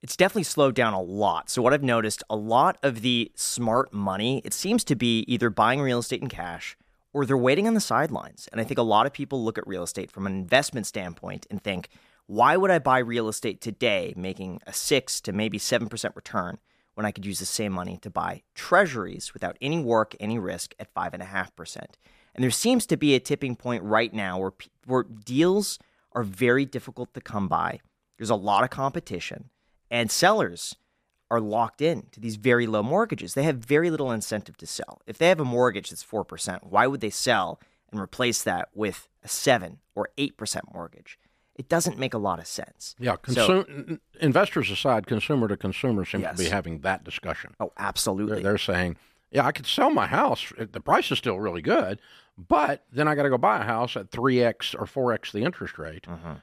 It's definitely slowed down a lot. So what I've noticed a lot of the smart money it seems to be either buying real estate in cash or they're waiting on the sidelines and I think a lot of people look at real estate from an investment standpoint and think, why would I buy real estate today making a six to maybe seven percent return when I could use the same money to buy treasuries without any work any risk at five and a half percent. And there seems to be a tipping point right now where where deals are very difficult to come by. There's a lot of competition, and sellers are locked in to these very low mortgages. They have very little incentive to sell. If they have a mortgage that's 4%, why would they sell and replace that with a 7 or 8% mortgage? It doesn't make a lot of sense. Yeah, consu- so, n- investors aside, consumer to consumer seems yes. to be having that discussion. Oh, absolutely. They're, they're saying, yeah i could sell my house the price is still really good but then i gotta go buy a house at 3x or 4x the interest rate uh-huh.